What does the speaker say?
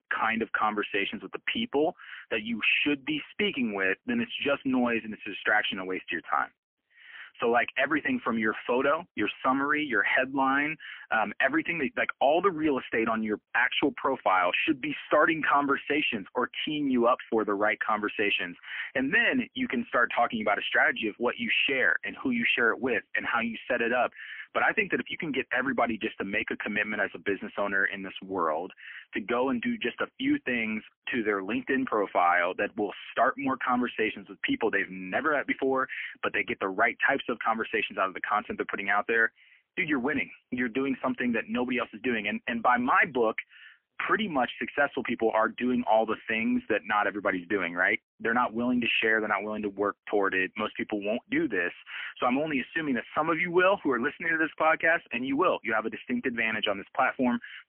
kind of conversations with the people that you should be speaking with then it's just noise and it's a distraction and a waste of your time so, like everything from your photo, your summary, your headline, um, everything that, like all the real estate on your actual profile should be starting conversations or teeing you up for the right conversations. And then you can start talking about a strategy of what you share and who you share it with and how you set it up. But I think that if you can get everybody just to make a commitment as a business owner in this world to go and do just a few things to their LinkedIn profile that will start more conversations with people they've never met before, but they get the right types. Of conversations out of the content they're putting out there, dude, you're winning. You're doing something that nobody else is doing. And, and by my book, pretty much successful people are doing all the things that not everybody's doing, right? They're not willing to share, they're not willing to work toward it. Most people won't do this. So I'm only assuming that some of you will who are listening to this podcast, and you will. You have a distinct advantage on this platform,